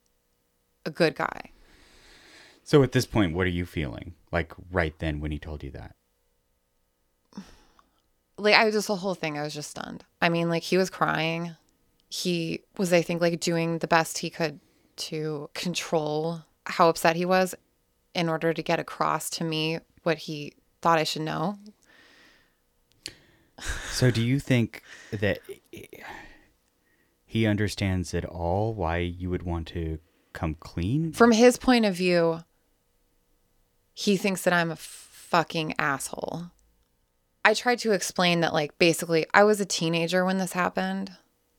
a good guy. So, at this point, what are you feeling like right then when he told you that? Like, I was just the whole thing, I was just stunned. I mean, like, he was crying. He was, I think, like doing the best he could to control how upset he was in order to get across to me what he thought I should know. so, do you think that he understands at all why you would want to come clean? From his point of view, he thinks that I'm a fucking asshole. I tried to explain that, like, basically, I was a teenager when this happened.